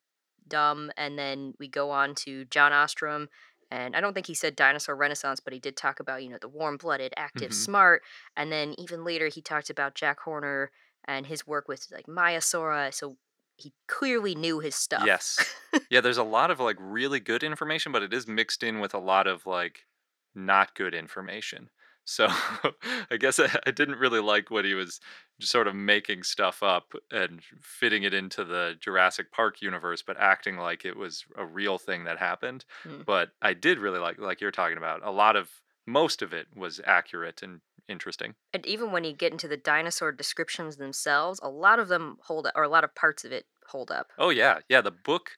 dumb, and then we go on to John Ostrom, and I don't think he said dinosaur renaissance, but he did talk about you know the warm-blooded, active, mm-hmm. smart, and then even later he talked about Jack Horner and his work with like Myasaura, so. He clearly knew his stuff. Yes. Yeah, there's a lot of like really good information, but it is mixed in with a lot of like not good information. So I guess I, I didn't really like what he was just sort of making stuff up and fitting it into the Jurassic Park universe, but acting like it was a real thing that happened. Mm. But I did really like, like you're talking about, a lot of most of it was accurate and interesting. And even when you get into the dinosaur descriptions themselves, a lot of them hold, or a lot of parts of it hold up. Oh yeah. Yeah, the book